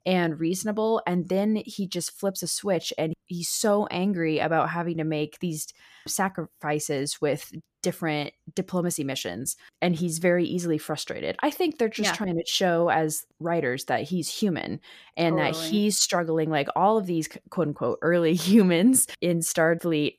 and reasonable. And then he just flips a switch and he's so angry about having to make these sacrifices with different diplomacy missions. And he's very easily frustrated. I think they're just yeah. trying to show, as writers, that he's human and oh, really? that he's struggling. Like all of these quote unquote early humans in Starfleet